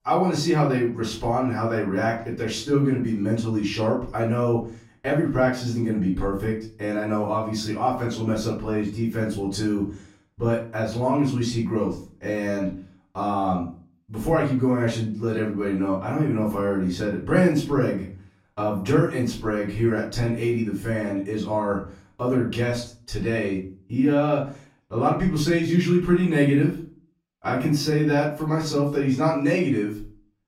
I want to see how they respond and how they react if they're still going to be mentally sharp. I know every practice isn't going to be perfect. And I know, obviously, offense will mess up plays, defense will too. But as long as we see growth. And um, before I keep going, I should let everybody know I don't even know if I already said it. Brandon Sprague of Dirt and Sprague here at 1080 The Fan is our other guest today. He, uh, a lot of people say he's usually pretty negative. I can say that for myself that he's not negative.